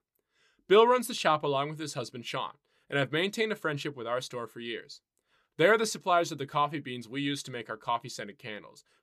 Bill runs the shop along with his husband, Sean, and I've maintained a friendship with our store for years. They are the suppliers of the coffee beans we use to make our coffee scented candles,